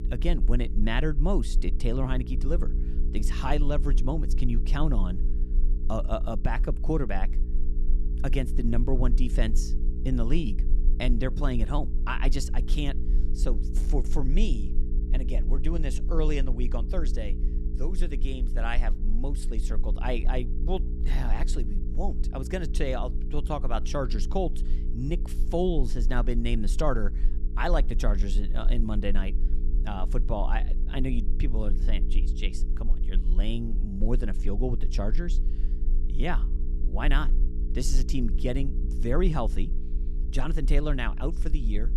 again when it mattered most did taylor Heineke deliver these high leverage moments can you count on a, a, a backup quarterback against the number one defense in the league and they're playing at home i, I just i can't so for, for me and again we're doing this early in the week on thursday those are the games that i have mostly circled i i will actually we won't i was going to say I'll, we'll talk about chargers colts nick foles has now been named the starter I like the Chargers in, uh, in Monday night uh, football. I, I know you people are saying, geez, Jason, come on. You're laying more than a field goal with the Chargers. Yeah, why not? This is a team getting very healthy. Jonathan Taylor now out for the year.